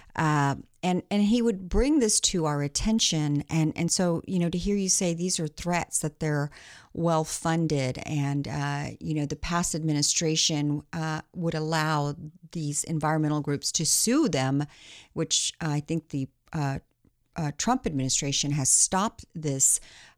and and he would bring this to our attention. And and so you know to hear you say these are threats that they're well funded, and uh, you know the past administration uh, would allow these environmental groups to sue them, which I think the uh, uh, Trump administration has stopped this